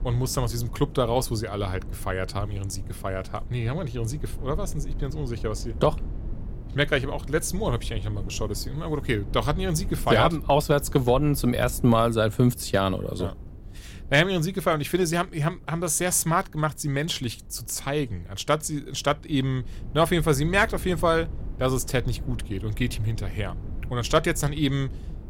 und muss dann aus diesem Club da raus, wo sie alle halt gefeiert haben, ihren Sieg gefeiert haben. Nee, haben wir nicht ihren Sieg gefeiert, oder was? Ich bin ganz unsicher, was sie. Doch. Ich merke gleich, ich habe auch letzten Monat habe ich eigentlich noch mal geschaut, dass sie. Na gut, okay. Doch, hatten ihren Sieg gefeiert. Sie haben auswärts gewonnen zum ersten Mal seit 50 Jahren oder so. Ja. Wir haben ihren Sieg gefeiert und ich finde, sie haben, haben, haben das sehr smart gemacht, sie menschlich zu zeigen. Anstatt sie, anstatt eben, na, auf jeden Fall, sie merkt auf jeden Fall, dass es Ted nicht gut geht und geht ihm hinterher. Und anstatt jetzt dann eben